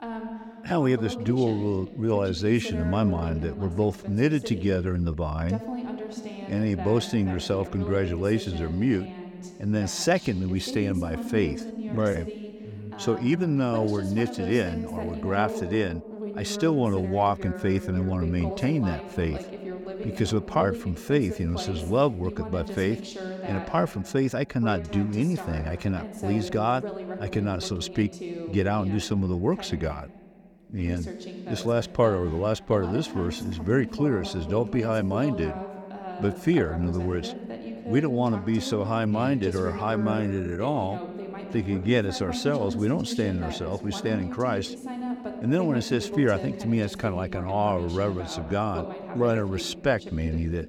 how we have this dual realization in my mind that we're both knitted together in the vine any boasting or self-congratulations are mute and then secondly we stand by faith okay? right so even though we're knitted in or we're grafted in. I still want to walk in faith, and I want to maintain that faith, because apart from faith, you know, it says love worketh by faith, and apart from faith, I cannot do anything. I cannot please God. I cannot, so to speak, get out and do some of the works of God. And this last part, or the last part of this verse, is very clear. It says, "Don't be high-minded, but fear." In other words, we don't want to be so high-minded or high-minded at all. Thinking again, yeah, it's ourselves. We don't stand in ourselves. We stand in Christ. And then when it says fear, I think to me that's kind of like an awe or reverence of God, right? And a respect, Manny. That